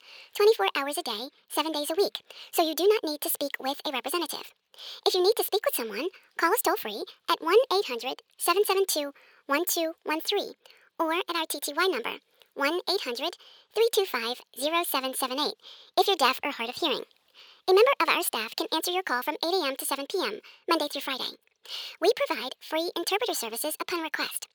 24 hours a day, 7 days a week, so you do not need to speak with a representative. If you need to speak with someone, call us toll free at 1 800 772 1213. Or at our TTY number, 1 800 325 0778, if you're deaf or hard of hearing. A member of our staff can answer your call from 8 a.m. to 7 p.m., Monday through Friday. We provide free interpreter services upon request.